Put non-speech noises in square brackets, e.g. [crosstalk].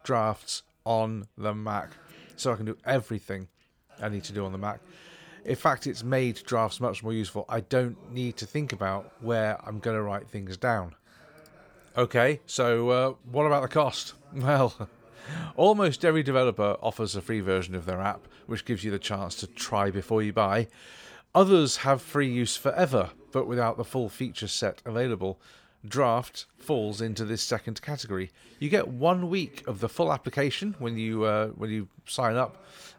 drafts on the Mac. So, I can do everything I need to do on the Mac. In fact, it's made drafts much more useful. I don't need to think about where I'm going to write things down. Okay, so uh, what about the cost? Well, [laughs] almost every developer offers a free version of their app, which gives you the chance to try before you buy. Others have free use forever, but without the full feature set available. Draft falls into this second category. You get one week of the full application when you uh, when you sign up